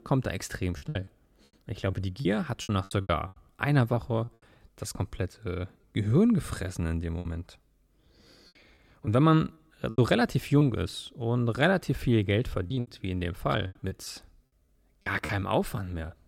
kommt da extrem schnell. Ich glaube, die Gier hat schon nach ca. einer Woche das komplette Gehirn gefressen in dem Moment. Und wenn man so relativ jung ist und relativ viel Geld verdient, wie in dem Fall mit gar keinem Aufwand mehr.